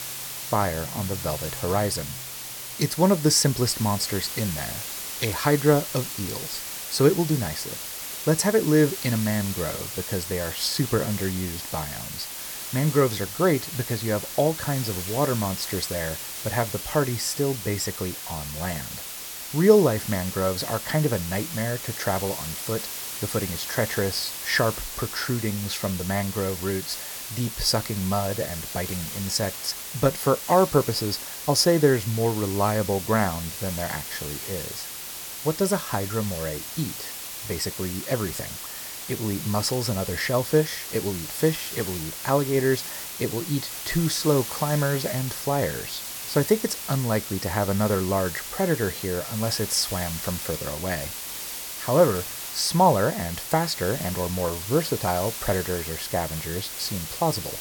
Fire on the Velvet Horizon. It's one of the simplest monsters in there, a hydra of eels, so it will do nicely. Let's have it live in a mangrove because they are super underused biomes. Mangroves are great because you have all kinds of water monsters there, but have the party still basically on land. Real life mangroves are kind of a nightmare to travel on foot. The footing is treacherous, sharp protrudings from the mangrove roots, deep sucking mud, and biting insects. But for our purposes, I'll say there's more reliable ground than there actually is. What does a Hydromorae eat? Basically, everything. It will eat mussels and other shellfish, it will eat fish, it will eat alligators, it will eat too slow climbers and flyers. So I think it's unlikely to have another large predator here unless it swam from further away. However, smaller and faster and or more versatile predators or scavengers seem plausible.